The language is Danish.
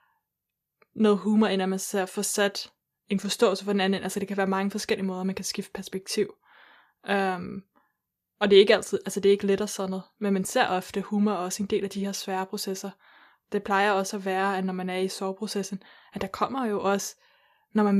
noget humor ind, og man ser, får sat en forståelse for den anden Altså det kan være mange forskellige måder, man kan skifte perspektiv. Um, og det er ikke altid, altså det er ikke let og sådan noget, men man ser ofte humor er også en del af de her svære processer. Det plejer også at være, at når man er i soveprocessen, at der kommer jo også, når man